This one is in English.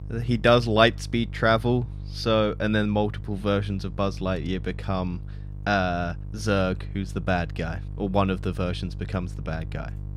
he does light speed travel. So, and then multiple versions of Buzz Lightyear become. Uh, zerg who's the bad guy or one of the versions becomes the bad guy